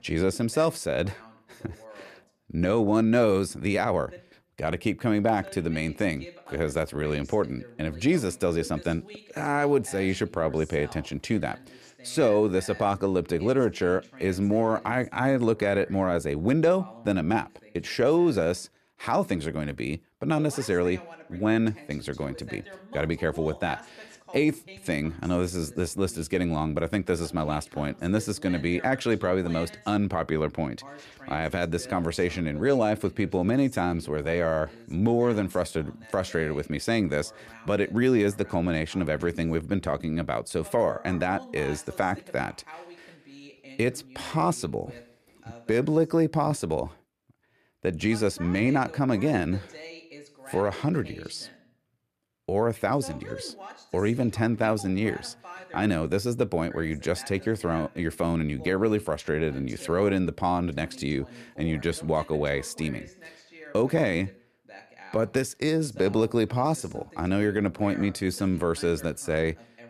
Jesus himself said, No one knows the hour. We've got to keep coming back to the main thing. Because that's really important. And if Jesus tells you something, I would say you should probably pay attention to that. So, this apocalyptic literature is more, I, I look at it more as a window than a map. It shows us how things are going to be, but not necessarily when things are going to be. Got to be careful with that eighth thing i know this, is, this list is getting long but i think this is my last point and this is going to be actually probably the most unpopular point i have had this conversation in real life with people many times where they are more than frustrated, frustrated with me saying this but it really is the culmination of everything we've been talking about so far and that is the fact that it's possible biblically possible that jesus may not come again for a hundred years or a thousand years or even 10,000 years. I know this is the point where you just take your, thro- your phone and you get really frustrated and you throw it in the pond next to you and you just walk away steaming. Okay, but this is biblically possible. I know you're going to point me to some verses that say,